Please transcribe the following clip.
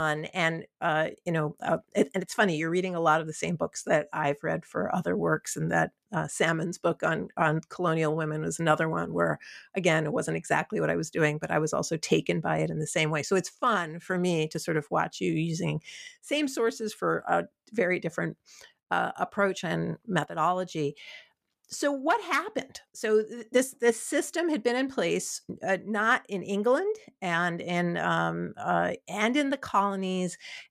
And uh, you know, uh, it, and it's funny—you're reading a lot of the same books that I've read for other works. And that uh, Salmon's book on on colonial women was another one where, again, it wasn't exactly what I was doing, but I was also taken by it in the same way. So it's fun for me to sort of watch you using same sources for a very different uh, approach and methodology so what happened so this this system had been in place uh, not in england and in um uh, and in the colonies